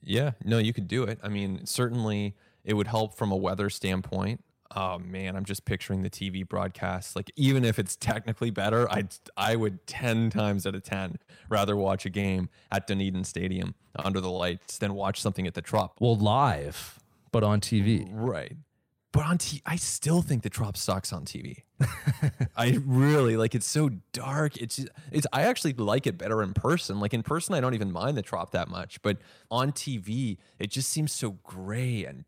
yeah no you could do it i mean certainly it would help from a weather standpoint oh man i'm just picturing the tv broadcast like even if it's technically better I'd, i would 10 times out of 10 rather watch a game at dunedin stadium under the lights than watch something at the trop well live but on tv right but on T- i still think the trop sucks on tv I really like it's so dark it's just, it's I actually like it better in person like in person I don't even mind the drop that much but on TV it just seems so gray and